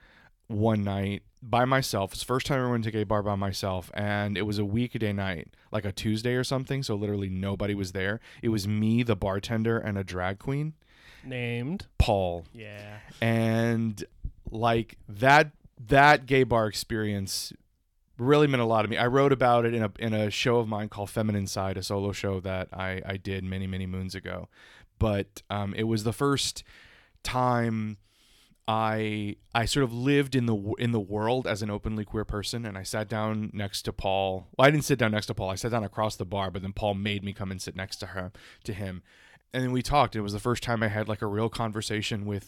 one night by myself it's first time i went to a gay bar by myself and it was a weekday night like a tuesday or something so literally nobody was there it was me the bartender and a drag queen Named Paul. Yeah. And like that, that gay bar experience really meant a lot to me. I wrote about it in a in a show of mine called Feminine Side, a solo show that I, I did many, many moons ago. But um, it was the first time I I sort of lived in the in the world as an openly queer person. And I sat down next to Paul. Well, I didn't sit down next to Paul. I sat down across the bar. But then Paul made me come and sit next to her to him and then we talked, it was the first time I had like a real conversation with